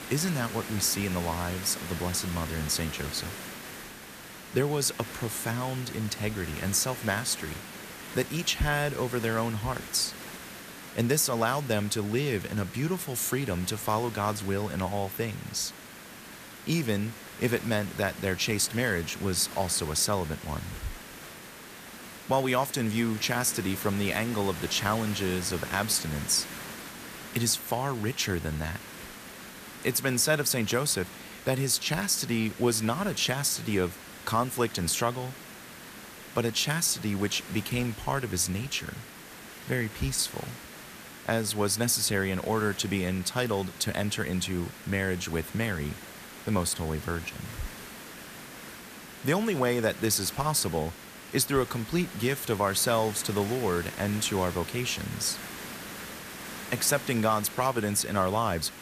Isn't that what we see in the lives of the Blessed Mother and St. Joseph? There was a profound integrity and self mastery that each had over their own hearts, and this allowed them to live in a beautiful freedom to follow God's will in all things, even if it meant that their chaste marriage was also a celibate one. While we often view chastity from the angle of the challenges of abstinence, it is far richer than that. It's been said of St. Joseph that his chastity was not a chastity of conflict and struggle, but a chastity which became part of his nature, very peaceful, as was necessary in order to be entitled to enter into marriage with Mary, the Most Holy Virgin. The only way that this is possible. Is through a complete gift of ourselves to the Lord and to our vocations. Accepting God's providence in our lives